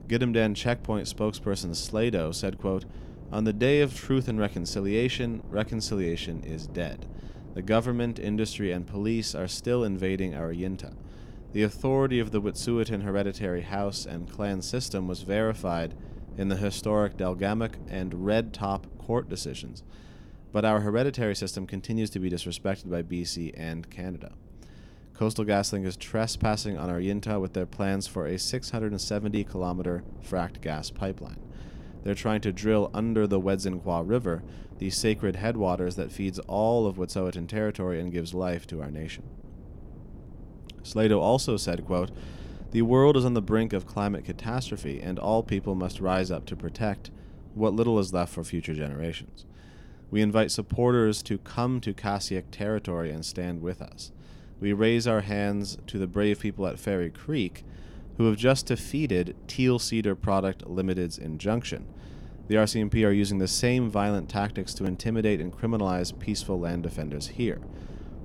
Dan Checkpoint spokesperson Slado said, quote On the day of truth and reconciliation, reconciliation is dead. The government, industry, and police are still invading our yinta. The authority of the Wet'suwet'en hereditary house and clan system was verified in the historic Delgamac and Red Top court decisions, but our hereditary system continues to be disrespected by BC and Canada. Coastal GasLink is trespassing on our Yinta with their plans for a 670-kilometer fracked gas pipeline. They're trying to drill under the Wedzinqua River, the sacred headwaters that feeds all of Wet'suwet'en territory and gives life to our nation. Slato also said, quote, The world is on the brink of climate catastrophe and all people must rise up to protect what little is left for future generations. We invite supporters to come to Kasiek territory and stand with us. We raise our hands to the brave people at Ferry Creek who have just defeated Teal Cedar Product Limited's injunction. The RCMP are using the same violent tactics to intimidate and criminalize peaceful land defenders here.